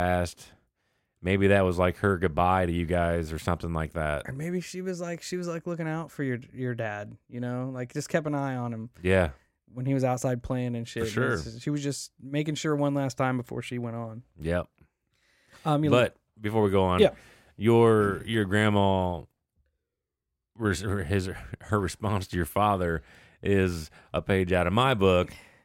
maybe that was like her goodbye to you guys, or something like that. Or maybe she was like, she was like looking out for your your dad. You know, like just kept an eye on him. Yeah when he was outside playing and shit. Sure. she was just making sure one last time before she went on yep Um, you but look- before we go on yeah. your your grandma her response to your father is a page out of my book